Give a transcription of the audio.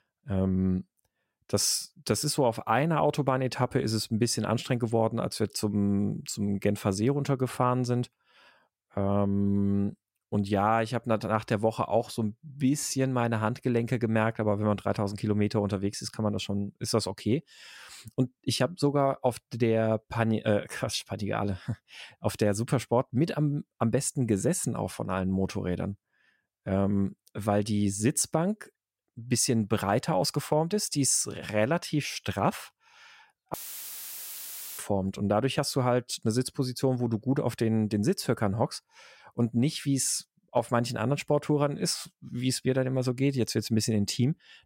das, das ist so auf einer Autobahnetappe ist es ein bisschen anstrengend geworden, als wir zum zum Genfersee runtergefahren sind. Ähm und ja, ich habe nach der Woche auch so ein bisschen meine Handgelenke gemerkt. Aber wenn man 3000 Kilometer unterwegs ist, kann man das schon, ist das okay. Und ich habe sogar auf der Pan- äh, krass, Panigale, auf der Supersport mit am, am besten gesessen, auch von allen Motorrädern, ähm, weil die Sitzbank ein bisschen breiter ausgeformt ist. Die ist relativ straff, aber geformt. Und dadurch hast du halt eine Sitzposition, wo du gut auf den, den Sitzhöckern hockst. Und nicht wie es auf manchen anderen Sporttourern ist, wie es mir dann immer so geht, jetzt wird's ein bisschen intim,